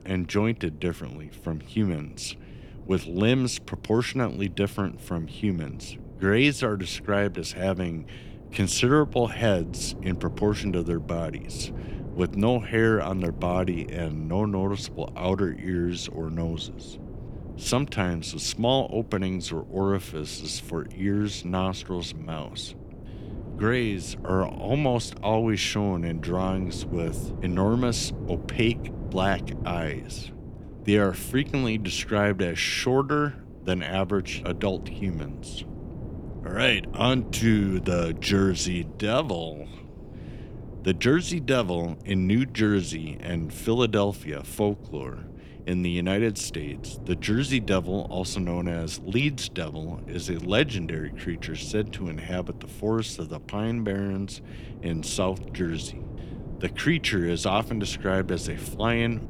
and jointed differently from humans, with limbs proportionately different from humans. Grays are described as having considerable heads in proportion to their bodies, with no hair on their body and no noticeable outer ears or noses sometimes the small openings or orifices for ears nostrils mouth grays are almost always shown in drawings with enormous opaque black eyes they are frequently described as shorter than average adult humans. all right on to the jersey devil the jersey devil in new jersey and philadelphia folklore. In the United States, the Jersey Devil, also known as Leeds Devil, is a legendary creature said to inhabit the forests of the Pine Barrens in South Jersey. The creature is often described as a flying